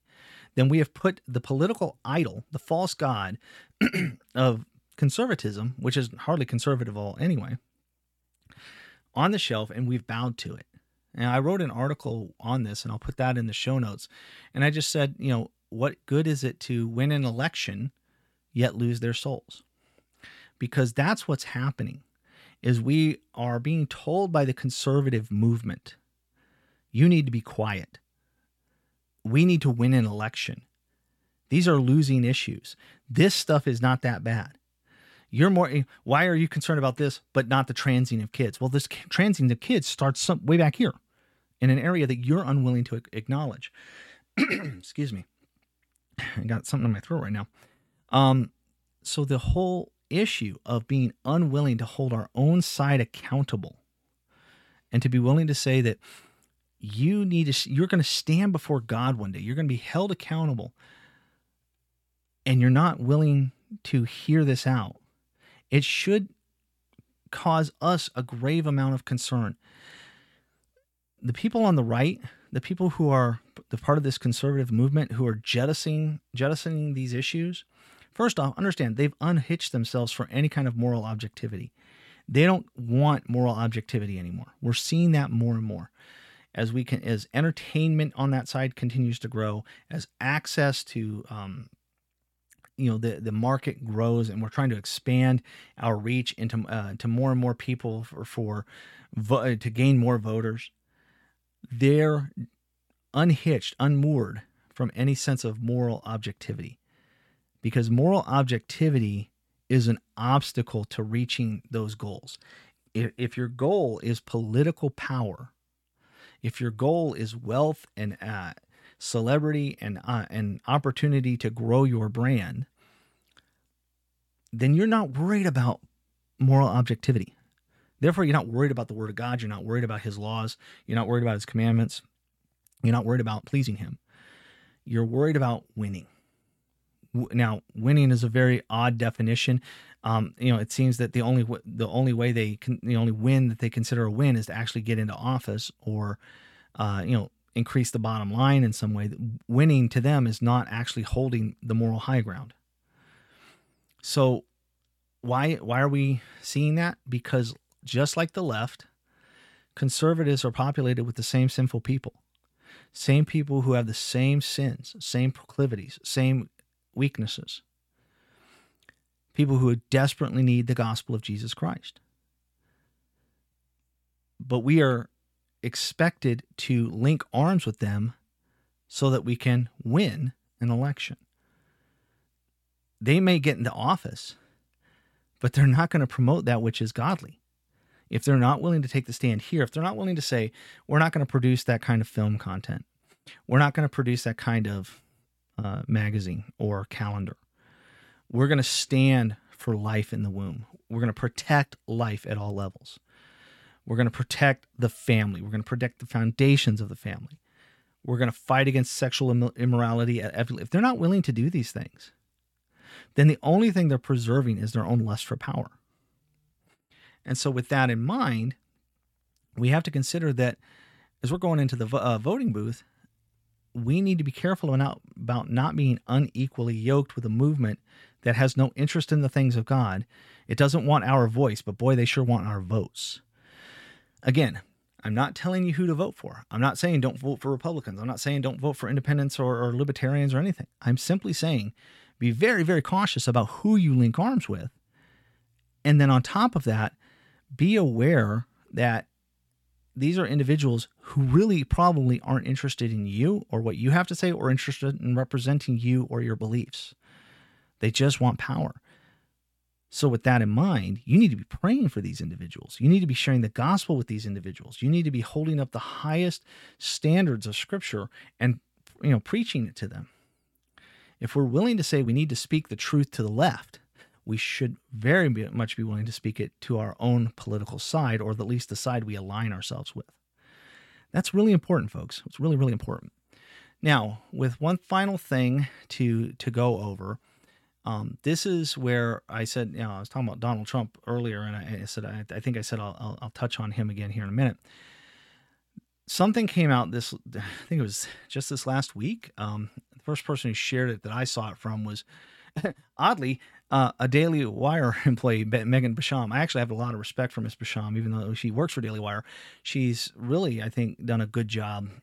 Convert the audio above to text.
then we have put the political idol, the false god of conservatism, which is hardly conservative at all anyway, on the shelf and we've bowed to it. And I wrote an article on this and I'll put that in the show notes. And I just said, you know, what good is it to win an election yet lose their souls? Because that's what's happening, is we are being told by the conservative movement, you need to be quiet. We need to win an election. These are losing issues. This stuff is not that bad. You're more. Why are you concerned about this? But not the transing of kids. Well, this transing of kids starts some, way back here, in an area that you're unwilling to acknowledge. Excuse me. I got something in my throat right now. Um, so the whole. Issue of being unwilling to hold our own side accountable, and to be willing to say that you need to—you're going to stand before God one day. You're going to be held accountable, and you're not willing to hear this out. It should cause us a grave amount of concern. The people on the right, the people who are the part of this conservative movement, who are jettisoning, jettisoning these issues. First off understand they've unhitched themselves for any kind of moral objectivity. They don't want moral objectivity anymore. We're seeing that more and more. as we can as entertainment on that side continues to grow as access to um, you know the, the market grows and we're trying to expand our reach to into, uh, into more and more people for, for vo- to gain more voters, they're unhitched, unmoored from any sense of moral objectivity. Because moral objectivity is an obstacle to reaching those goals. If, if your goal is political power, if your goal is wealth and uh, celebrity and, uh, and opportunity to grow your brand, then you're not worried about moral objectivity. Therefore, you're not worried about the word of God. You're not worried about his laws. You're not worried about his commandments. You're not worried about pleasing him. You're worried about winning. Now, winning is a very odd definition. Um, you know, it seems that the only the only way they can, the only win that they consider a win is to actually get into office or, uh, you know, increase the bottom line in some way. Winning to them is not actually holding the moral high ground. So, why, why are we seeing that? Because just like the left, conservatives are populated with the same sinful people, same people who have the same sins, same proclivities, same. Weaknesses, people who desperately need the gospel of Jesus Christ. But we are expected to link arms with them so that we can win an election. They may get into office, but they're not going to promote that which is godly. If they're not willing to take the stand here, if they're not willing to say, we're not going to produce that kind of film content, we're not going to produce that kind of uh, magazine or calendar. We're going to stand for life in the womb. We're going to protect life at all levels. We're going to protect the family. We're going to protect the foundations of the family. We're going to fight against sexual immorality. If they're not willing to do these things, then the only thing they're preserving is their own lust for power. And so, with that in mind, we have to consider that as we're going into the voting booth, we need to be careful about not being unequally yoked with a movement that has no interest in the things of God. It doesn't want our voice, but boy, they sure want our votes. Again, I'm not telling you who to vote for. I'm not saying don't vote for Republicans. I'm not saying don't vote for independents or, or libertarians or anything. I'm simply saying be very, very cautious about who you link arms with. And then on top of that, be aware that. These are individuals who really probably aren't interested in you or what you have to say or interested in representing you or your beliefs. They just want power. So with that in mind, you need to be praying for these individuals. You need to be sharing the gospel with these individuals. You need to be holding up the highest standards of scripture and you know, preaching it to them. If we're willing to say we need to speak the truth to the left we should very much be willing to speak it to our own political side or at least the side we align ourselves with. That's really important, folks. It's really, really important. Now, with one final thing to, to go over, um, this is where I said, you know, I was talking about Donald Trump earlier, and I, I said, I, I think I said I'll, I'll, I'll touch on him again here in a minute. Something came out this, I think it was just this last week. Um, the first person who shared it that I saw it from was oddly, uh, a Daily Wire employee, Megan Basham. I actually have a lot of respect for Miss Basham, even though she works for Daily Wire. She's really, I think, done a good job